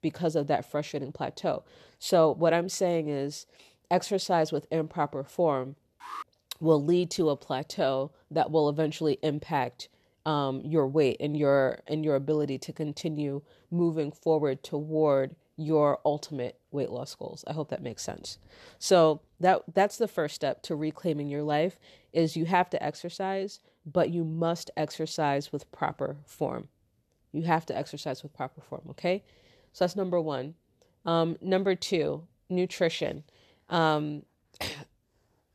because of that frustrating plateau so what i'm saying is exercise with improper form will lead to a plateau that will eventually impact um, your weight and your and your ability to continue moving forward toward your ultimate weight loss goals, I hope that makes sense so that that 's the first step to reclaiming your life is you have to exercise, but you must exercise with proper form you have to exercise with proper form okay so that 's number one um, number two nutrition um,